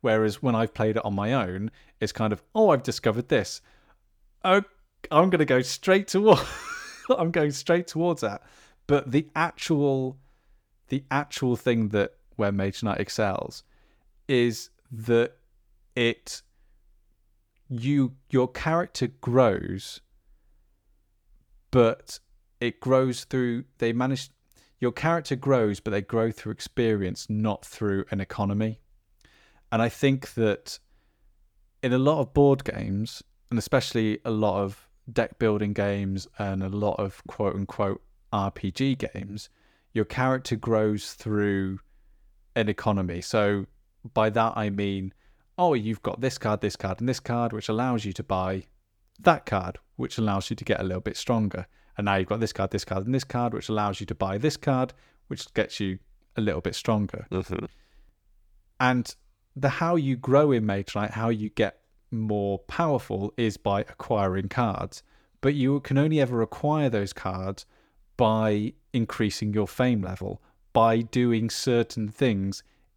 Whereas when I've played it on my own, it's kind of oh, I've discovered this, oh, I'm going to go straight to w- I'm going straight towards that, but the actual. The actual thing that where Mage Knight excels is that it you your character grows but it grows through they manage your character grows but they grow through experience, not through an economy. And I think that in a lot of board games, and especially a lot of deck building games and a lot of quote unquote RPG games. Mm-hmm. Your character grows through an economy. So by that I mean, oh, you've got this card, this card, and this card, which allows you to buy that card, which allows you to get a little bit stronger. And now you've got this card, this card, and this card, which allows you to buy this card, which gets you a little bit stronger. Mm-hmm. And the how you grow in Mage Knight, how you get more powerful is by acquiring cards. But you can only ever acquire those cards. By increasing your fame level, by doing certain things